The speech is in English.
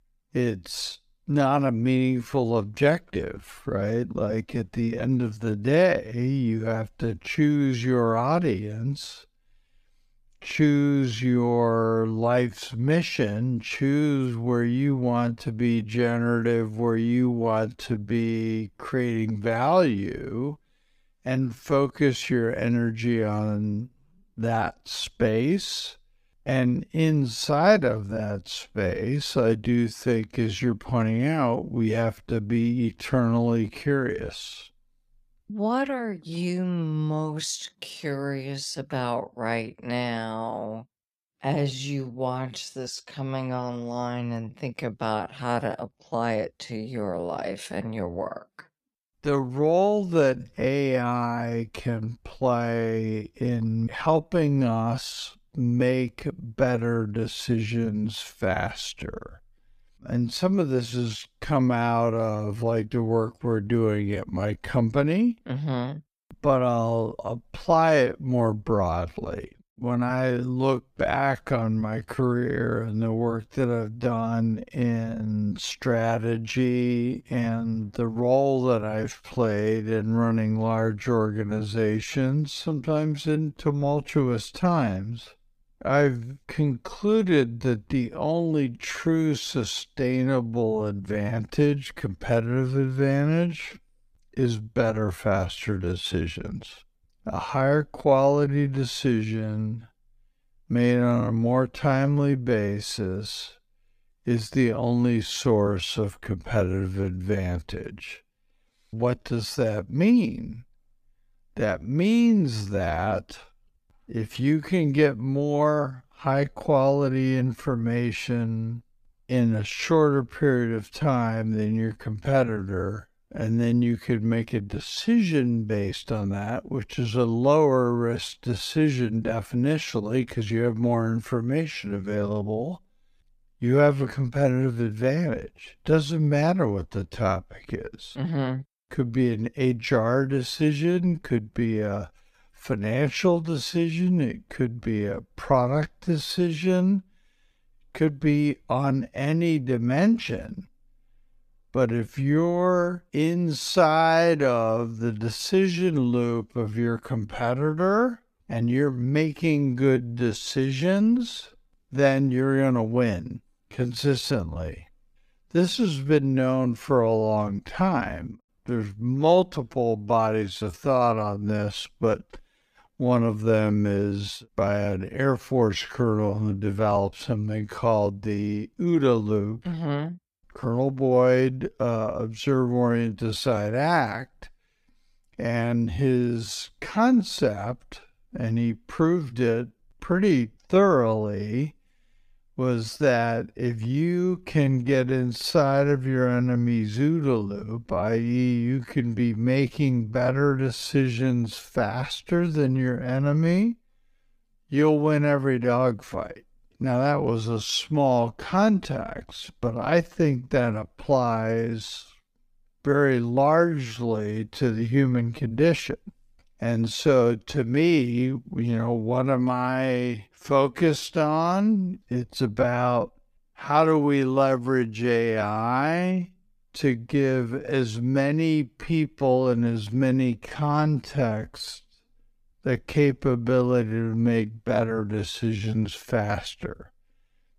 it's not a meaningful objective, right? Like at the end of the day, you have to choose your audience, choose your life's mission, choose where you want to be generative, where you want to be creating value, and focus your energy on that space. And inside of that space, I do think, as you're pointing out, we have to be eternally curious what are you most curious about right now as you watch this coming online and think about how to apply it to your life and your work the role that ai can play in helping us make better decisions faster and some of this has come out of like the work we're doing at my company. mm-hmm. But I'll apply it more broadly. When I look back on my career and the work that I've done in strategy and the role that I've played in running large organizations, sometimes in tumultuous times, I've concluded that the only true sustainable advantage, competitive advantage, is better, faster decisions. A higher quality decision made on a more timely basis is the only source of competitive advantage. What does that mean? That means that. If you can get more high quality information in a shorter period of time than your competitor, and then you could make a decision based on that, which is a lower risk decision definitionally, because you have more information available, you have a competitive advantage. It doesn't matter what the topic is. Mm-hmm. could be an HR decision, could be a financial decision, it could be a product decision. could be on any dimension. But if you're inside of the decision loop of your competitor and you're making good decisions, then you're going to win consistently. This has been known for a long time. There's multiple bodies of thought on this, but one of them is by an Air Force colonel who developed something called the OODA loop, mm-hmm. Colonel Boyd uh, Observe Orient Decide Act. And his concept, and he proved it pretty thoroughly was that if you can get inside of your enemy's OODA loop i.e you can be making better decisions faster than your enemy you'll win every dogfight now that was a small context but i think that applies very largely to the human condition and so to me you know what am i focused on it's about how do we leverage ai to give as many people in as many contexts the capability to make better decisions faster